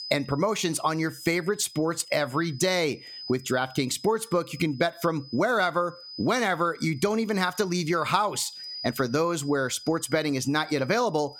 and promotions on your favorite sports every day. With DraftKings Sportsbook, you can bet from wherever, whenever, you don't even have to leave your house. And for those where sports betting is not yet available,